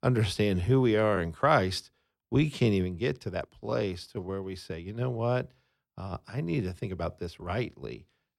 understand who we are in Christ, we can't even get to that place to where we say, you know what, Uh, I need to think about this rightly.